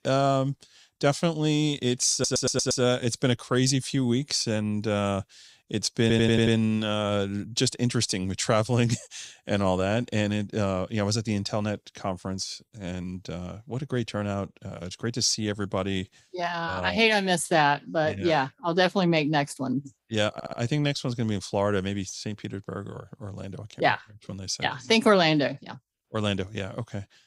Um, Definitely, it's uh, it's been a crazy few weeks, and uh, it's been uh, just interesting with traveling and all that. And it, uh yeah, I was at the Intel conference, and uh, what a great turnout! Uh, it's great to see everybody. Yeah, uh, I hate I missed that, but yeah. yeah, I'll definitely make next one. Yeah, I think next one's gonna be in Florida, maybe Saint Petersburg or Orlando. I can't yeah, when they said. yeah, think Orlando. Yeah, Orlando. Yeah, okay,